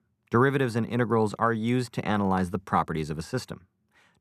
Derivatives and integrals are used to analyze the properties of a system.